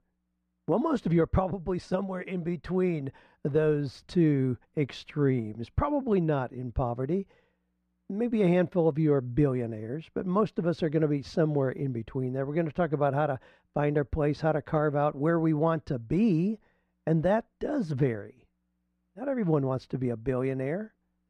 well. Most of you are probably somewhere in between those two extremes. Probably not in poverty. Maybe a handful of you are billionaires, but most of us are going to be somewhere in between there. We're going to talk about how to find our place, how to carve out where we want to be. And that does vary. Not everyone wants to be a billionaire.